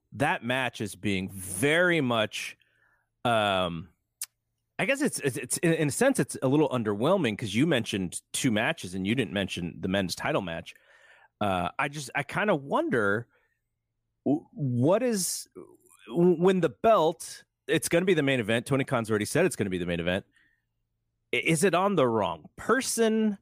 That match is being very much. Um, I guess it's, it's it's in a sense it's a little underwhelming because you mentioned two matches and you didn't mention the men's title match. Uh, I just I kind of wonder what is when the belt it's going to be the main event. Tony Khan's already said it's going to be the main event. Is it on the wrong person?